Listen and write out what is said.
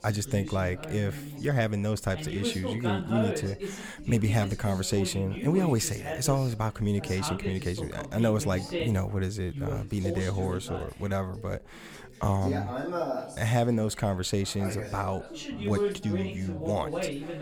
I just think like if you're having those types of issues, you get, you need to maybe have the conversation. And we always say that it's always about communication. Communication. I know it's like you know what is it uh, beating a dead horse or whatever, but um, having those conversations about what do you want,